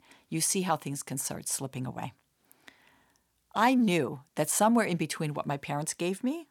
you see how things can start slipping away. I knew that somewhere in between what my parents gave me